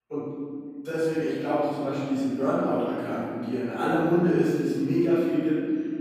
Und deswegen, ich glaube auch zum Beispiel diese Burnout-Erkrankung, die in aller Munde ist, die es mega viel gibt,